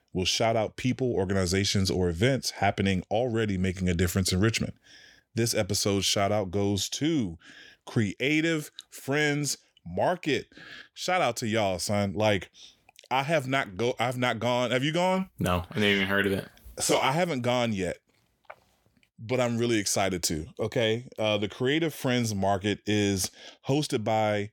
Will shout out people, organizations, or events happening already making a difference in Richmond. This episode's shout out goes to Creative Friends Market. Shout out to y'all, son! Like I have not go, I've not gone. Have you gone? No, I didn't even heard of it. So I haven't gone yet, but I'm really excited to. Okay, uh, the Creative Friends Market is hosted by